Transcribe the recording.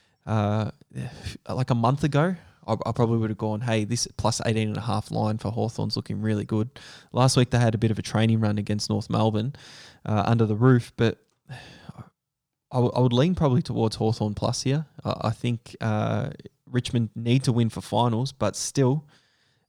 uh, like a month ago, I probably would have gone, hey, this plus 18.5 line for Hawthorne's looking really good. Last week, they had a bit of a training run against North Melbourne uh, under the roof, but I, w- I would lean probably towards Hawthorne plus here. I, I think uh, Richmond need to win for finals, but still...